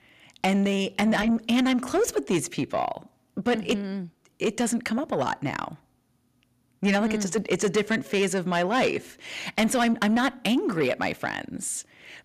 And they and I and I'm close with these people, but mm-hmm. it it doesn't come up a lot now. You know, like mm-hmm. it's just a, it's a different phase of my life. And so I'm I'm not angry at my friends,